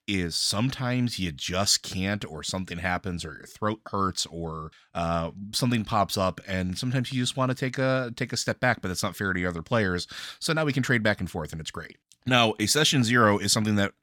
is sometimes you just can't or something happens or your throat hurts or uh, something pops up and sometimes you just want to take a take a step back but it's not fair to other players so now we can trade back and forth and it's great. Now, a session zero is something that